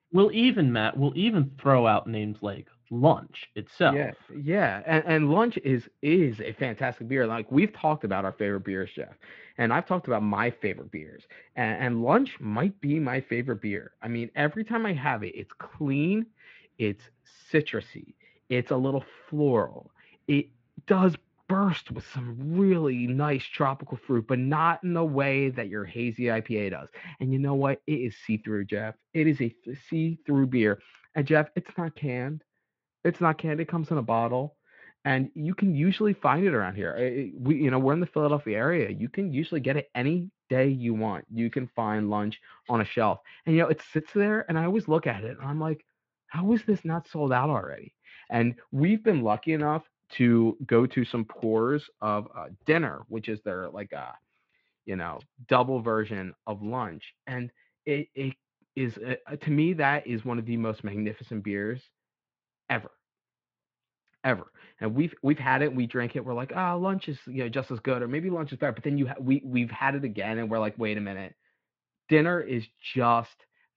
we'll even matt we'll even throw out names like lunch itself yeah, yeah. And, and lunch is is a fantastic beer like we've talked about our favorite beers jeff and i've talked about my favorite beers and, and lunch might be my favorite beer i mean every time i have it it's clean it's citrusy it's a little floral it does burst with some really nice tropical fruit but not in the way that your hazy ipa does and you know what it is see-through jeff it is a th- see-through beer and jeff it's not canned it's not candy it comes in a bottle and you can usually find it around here we you know we're in the philadelphia area you can usually get it any day you want you can find lunch on a shelf and you know it sits there and i always look at it and i'm like how is this not sold out already and we've been lucky enough to go to some pours of uh, dinner which is their like a uh, you know double version of lunch and it it is uh, to me that is one of the most magnificent beers Ever. Ever. And we've we've had it, we drank it, we're like, ah, oh, lunch is you know just as good, or maybe lunch is better. But then you ha- we we've had it again and we're like, wait a minute. Dinner is just